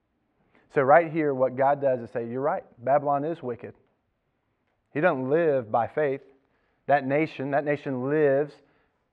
so right here what god does is say you're right babylon is wicked he doesn't live by faith that nation that nation lives